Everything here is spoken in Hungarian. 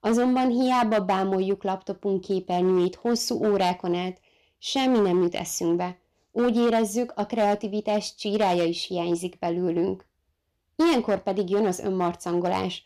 azonban hiába bámoljuk laptopunk képernyőjét hosszú órákon át, semmi nem jut eszünkbe. Úgy érezzük, a kreativitás csírája is hiányzik belőlünk. Ilyenkor pedig jön az önmarcangolás,